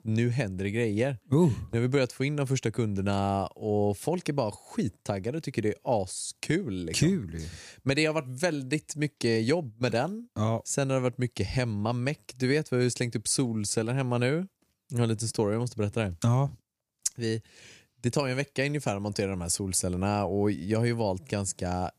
nu händer det grejer. Uh. Nu har vi börjat få in de första kunderna och folk är bara skittaggade och tycker det är askul. Liksom. Kul. Men det har varit väldigt mycket jobb med den. Ja. Sen har det varit mycket hemma. Mac, du vet, vi har slängt upp solceller hemma nu. Jag har lite liten story, jag måste berätta det. Vi, det tar en vecka ungefär att montera de här solcellerna och jag har ju valt ganska